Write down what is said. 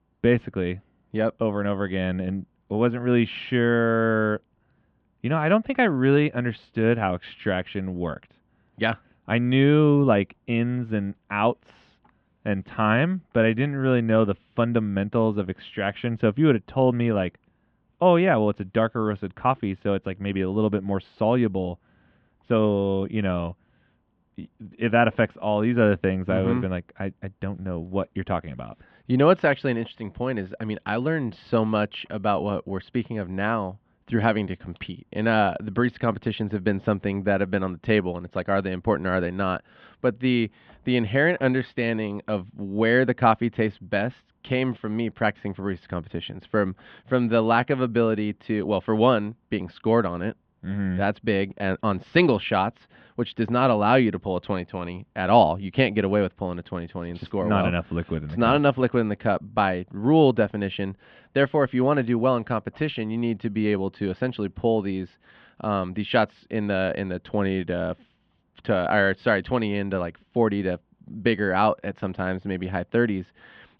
basically, yep, over and over again, and I wasn't really sure. You know, I don't think I really understood how extraction worked. Yeah. I knew like ins and outs and time, but I didn't really know the fundamentals of extraction. So if you would have told me, like, oh, yeah, well, it's a darker roasted coffee. So it's like maybe a little bit more soluble. So, you know, if that affects all these other things, mm-hmm. I would have been like, I, I don't know what you're talking about. You know, what's actually an interesting point is I mean, I learned so much about what we're speaking of now. Through having to compete, and uh, the barista competitions have been something that have been on the table, and it's like, are they important or are they not? But the the inherent understanding of where the coffee tastes best came from me practicing for barista competitions, from from the lack of ability to well, for one, being scored on it. Mm-hmm. That's big, and on single shots, which does not allow you to pull a twenty twenty at all. You can't get away with pulling a twenty twenty and just score not well. Not enough liquid. In it's the not cup. enough liquid in the cup by rule definition. Therefore, if you want to do well in competition, you need to be able to essentially pull these, um, these shots in the in the twenty to to or sorry twenty to like forty to bigger out at sometimes maybe high thirties,